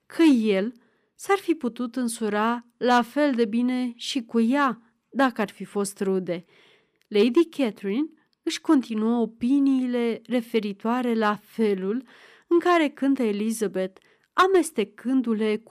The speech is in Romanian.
că el s-ar fi putut însura la fel de bine și cu ea, dacă ar fi fost rude. Lady Catherine își continuă opiniile referitoare la felul în care cântă Elizabeth, amestecându-le